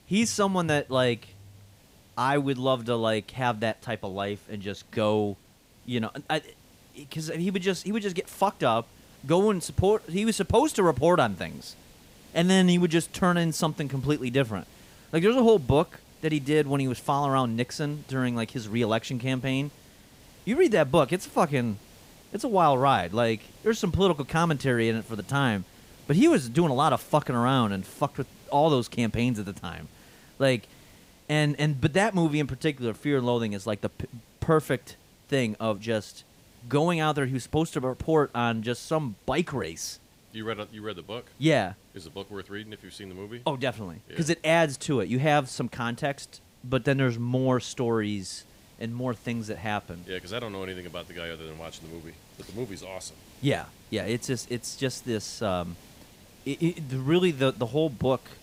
he's someone that like I would love to like have that type of life and just go, you know, I because he would just he would just get fucked up go and support he was supposed to report on things and then he would just turn in something completely different like there's a whole book that he did when he was following around Nixon during like his reelection campaign you read that book it's a fucking it's a wild ride like there's some political commentary in it for the time but he was doing a lot of fucking around and fucked with all those campaigns at the time like and and but that movie in particular fear and loathing is like the p- perfect thing of just going out there who's supposed to report on just some bike race. You read you read the book? Yeah. Is the book worth reading if you've seen the movie? Oh, definitely. Yeah. Cuz it adds to it. You have some context, but then there's more stories and more things that happen. Yeah, cuz I don't know anything about the guy other than watching the movie, but the movie's awesome. Yeah. Yeah, it's just it's just this um it, it really the, the whole book